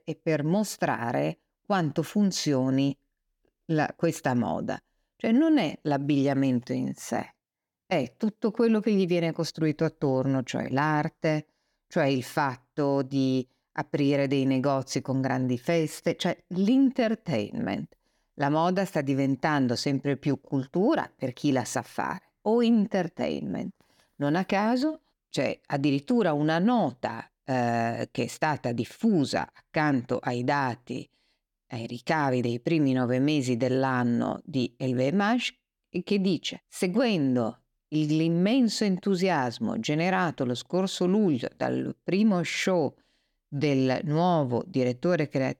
e per mostrare quanto funzioni la, questa moda. Cioè non è l'abbigliamento in sé, è tutto quello che gli viene costruito attorno, cioè l'arte, cioè il fatto di aprire dei negozi con grandi feste, cioè l'entertainment. La moda sta diventando sempre più cultura per chi la sa fare o entertainment. Non a caso c'è addirittura una nota eh, che è stata diffusa accanto ai dati ai ricavi dei primi nove mesi dell'anno di Hervé Mach che dice seguendo l'immenso entusiasmo generato lo scorso luglio dal primo show del nuovo direttore